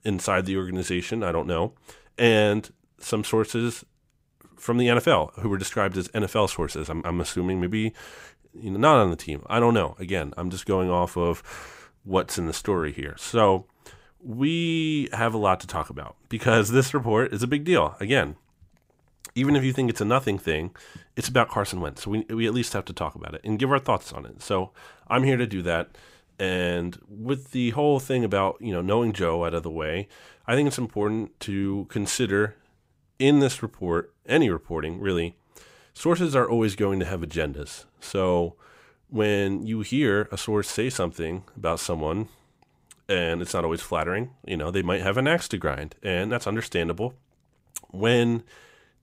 inside the organization—I don't know—and some sources from the NFL who were described as NFL sources. I'm, I'm assuming maybe you know not on the team. I don't know. Again, I'm just going off of what's in the story here. So we have a lot to talk about because this report is a big deal again even if you think it's a nothing thing it's about carson wentz so we, we at least have to talk about it and give our thoughts on it so i'm here to do that and with the whole thing about you know knowing joe out of the way i think it's important to consider in this report any reporting really sources are always going to have agendas so when you hear a source say something about someone and it's not always flattering. You know, they might have an axe to grind, and that's understandable. When